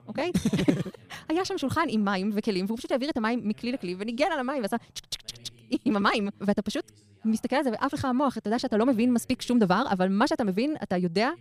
אוקיי? Okay? היה שם שולחן עם מים וכלים, והוא פשוט העביר את המים מכלי לכלי וניגן על המים ועשה צ'ק צ'ק צ'ק. עם המים, ואתה פשוט מסתכל על זה ועף לך המוח. אתה יודע שאתה לא מבין מספיק שום דבר, אבל מה שאתה מבין, אתה יודע